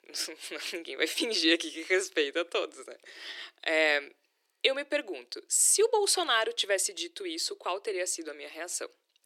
Ninguém vai fingir aqui que respeita a todos, né? É, eu me pergunto: se o Bolsonaro tivesse dito isso, qual teria sido a minha reação?